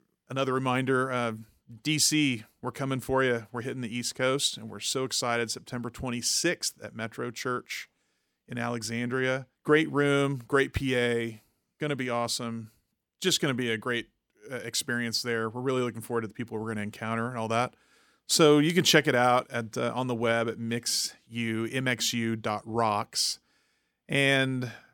another reminder, uh, D.C., we're coming for you. We're hitting the East Coast, and we're so excited. September 26th at Metro Church in Alexandria. Great room, great PA. Going to be awesome. Just going to be a great experience there. We're really looking forward to the people we're going to encounter and all that. So you can check it out at uh, on the web at mixumxu.rocks. And